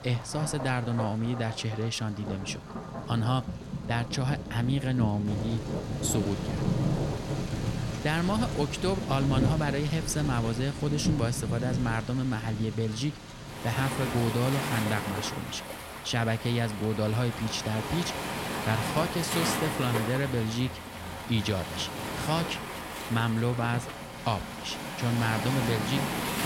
احساس درد و ناامیدی در چهرهشان دیده می شود. آنها در چاه عمیق نامیدی سقوط کرده بودند. در ماه اکتبر آلمان ها برای حفظ مواضع خودشون با استفاده از مردم محلی بلژیک به حفر گودال و خندق مشغول میشن. شبکه ای از گودال های پیچ در پیچ در خاک سست فلاندر بلژیک ایجاد میشه. خاک مملو و از آب میشه چون مردم